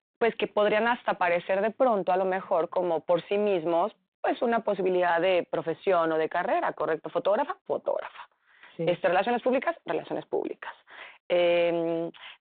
pues que podrían hasta parecer de pronto, a lo mejor, como por sí mismos, pues una posibilidad de profesión o de carrera, correcto? Fotógrafa, fotógrafa. Sí. Este, relaciones públicas, relaciones públicas. Eh,